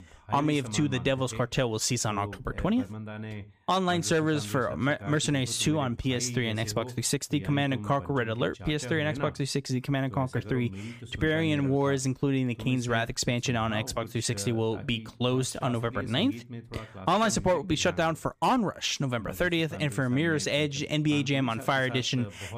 Armory of Two, the Devil's Cartel, will cease on October 20th. Online servers for Mercenaries 2 on PS3 and Xbox 360, Command and Conquer Red Alert, PS3 and Xbox 360, Command and Conquer 3, Tiberian Wars, including the Kane's Wrath expansion on Xbox 360, will be closed on November 9th. Online support will be shut down for Onrush November 30th, and for Mirror's Edge, NBA Jam on Fire Edition,